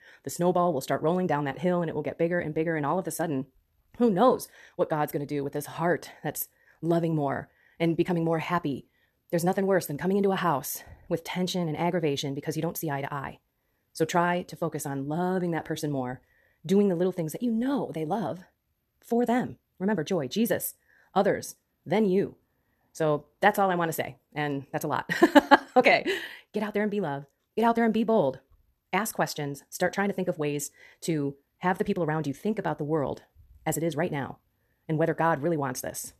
The snowball will start rolling down that hill and it will get bigger and bigger. And all of a sudden, who knows what God's going to do with this heart that's loving more and becoming more happy there's nothing worse than coming into a house with tension and aggravation because you don't see eye to eye so try to focus on loving that person more doing the little things that you know they love for them remember joy jesus others then you so that's all i want to say and that's a lot okay get out there and be love get out there and be bold ask questions start trying to think of ways to have the people around you think about the world as it is right now and whether god really wants this